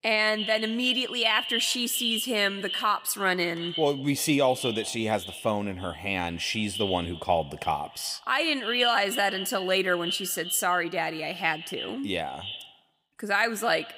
And then immediately after she sees him, the cops run in. Well, we see also that she has the phone in her hand. She's the one who called the cops. I didn't realize that until later when she said, Sorry, daddy, I had to. Yeah. Because I was like,